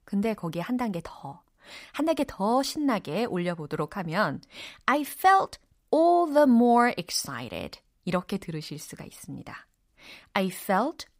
근데 거기에 한 단계 더 하나계 더 신나게 올려보도록 하면 I felt all the more excited 이렇게 들으실 수가 있습니다. I felt